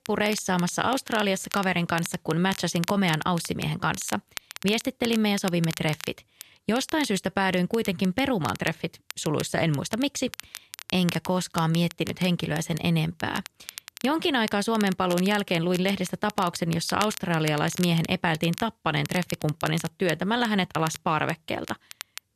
reissaamassa Australiassa kaverin kanssa, kun matchasin komean aussimiehen kanssa. Viestittelimme ja sovimme treffit. Jostain syystä päädyin kuitenkin perumaan treffit suluissa, en muista miksi, enkä koskaan miettinyt henkilöä sen enempää. Jonkin aikaa Suomen paluun jälkeen luin lehdestä tapauksen, jossa australialaismiehen epäiltiin tappaneen treffikumppaninsa työtämällä hänet alas parvekkeelta.